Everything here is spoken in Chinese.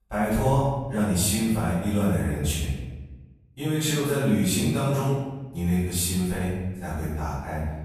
摆脱让你心烦意乱的人群，因为只有在旅行当中，你那颗心扉。才会打开